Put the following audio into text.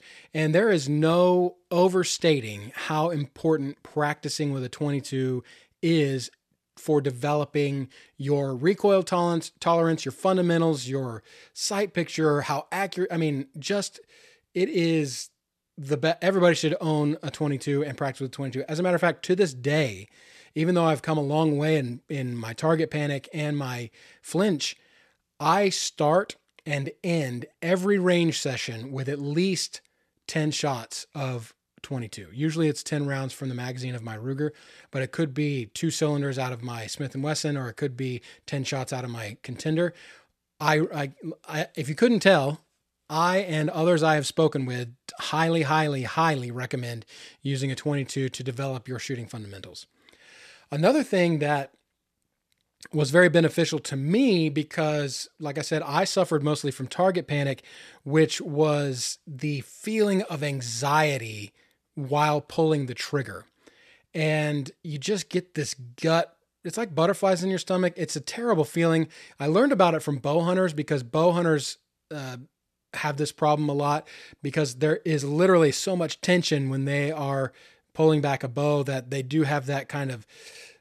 and there is no overstating how important practicing with a 22 is for developing your recoil tolerance, tolerance your fundamentals your sight picture how accurate i mean just it is the be- everybody should own a 22 and practice with a 22 as a matter of fact to this day even though i've come a long way in in my target panic and my flinch i start and end every range session with at least 10 shots of 22. Usually it's 10 rounds from the magazine of my Ruger, but it could be two cylinders out of my Smith & Wesson or it could be 10 shots out of my Contender. I, I, I if you couldn't tell, I and others I have spoken with highly highly highly recommend using a 22 to develop your shooting fundamentals. Another thing that was very beneficial to me because, like I said, I suffered mostly from target panic, which was the feeling of anxiety while pulling the trigger. And you just get this gut. It's like butterflies in your stomach. It's a terrible feeling. I learned about it from bow hunters because bow hunters uh, have this problem a lot because there is literally so much tension when they are pulling back a bow that they do have that kind of